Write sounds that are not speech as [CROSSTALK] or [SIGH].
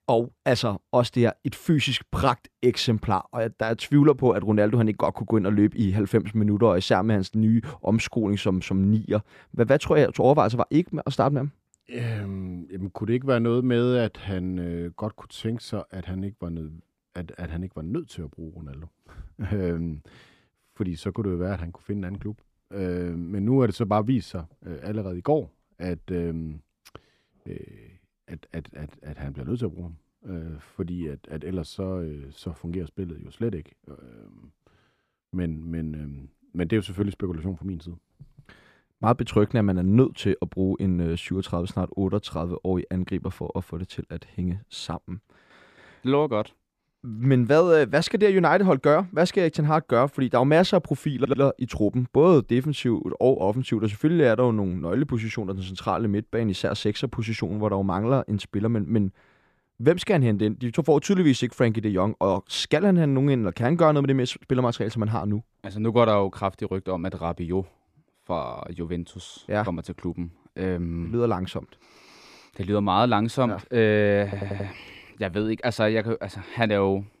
og altså også det her, et fysisk pragt eksemplar. Og at der er tvivler på, at Ronaldo han ikke godt kunne gå ind og løbe i 90 minutter, og især med hans nye omskoling som, som nier. Hvad, hvad tror jeg, at overvejelser var ikke med at starte med ham? jamen, øhm, kunne det ikke være noget med, at han øh, godt kunne tænke sig, at han, ikke var nød, at, at, han ikke var nødt til at bruge Ronaldo? [LAUGHS] fordi så kunne det jo være, at han kunne finde en anden klub. Øh, men nu er det så bare vist sig allerede i går, at... Øh, øh, at, at, at, at han bliver nødt til at bruge øh, fordi at, at ellers så, øh, så fungerer spillet jo slet ikke. Øh, men men, øh, men det er jo selvfølgelig spekulation fra min side. Meget betrykkende at man er nødt til at bruge en øh, 37 snart 38 år i angriber for at få det til at hænge sammen. Det lover godt. Men hvad, hvad skal det her United-hold gøre? Hvad skal Ten Hag gøre? Fordi der er jo masser af profiler i truppen, både defensivt og offensivt. Og selvfølgelig er der jo nogle nøglepositioner, den centrale midtbane, især 6'er-positionen, hvor der jo mangler en spiller. Men, men, hvem skal han hente ind? De to får tydeligvis ikke Frankie de Jong. Og skal han hente nogen ind, eller kan han gøre noget med det spillermateriale, som man har nu? Altså nu går der jo kraftig rygter om, at Rabio fra Juventus ja. kommer til klubben. det lyder langsomt. Det lyder meget langsomt. Ja. Øh, jeg ved ikke, altså, jeg kan, altså han er jo